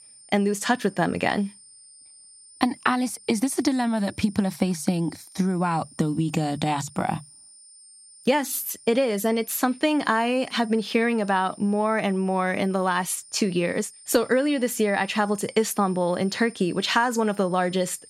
and lose touch with them again and alice is this a dilemma that people are facing throughout the uyghur diaspora Yes, it is. And it's something I have been hearing about more and more in the last two years. So, earlier this year, I traveled to Istanbul in Turkey, which has one of the largest